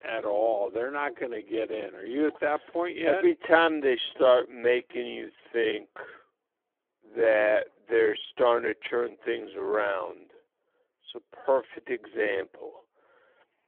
at all they're not going to get in are you at that point yet every time they start making you think that they're starting to turn things around it's a perfect example